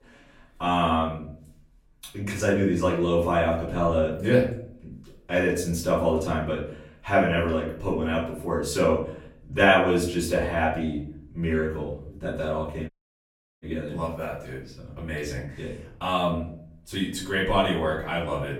Um because I do these like lo-fi a cappella edits and stuff all the time, but haven't ever like put one out before. So that was just a happy miracle that that all came together love that dude so amazing yeah um so it's a great body of work i love it